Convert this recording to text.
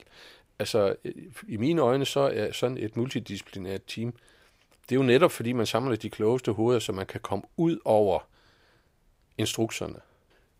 Altså, i mine øjne så er sådan et multidisciplinært team, det er jo netop fordi, man samler de klogeste hoveder, så man kan komme ud over instrukserne.